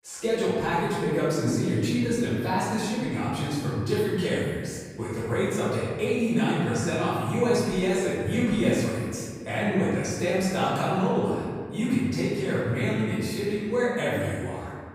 Schedule package pickups and see your cheapest and fastest shipping options from different carriers. With rates up to 89% off USPS and UPS rates. And with the Stamps.com mobile app, you can take care of mailing and shipping wherever you are.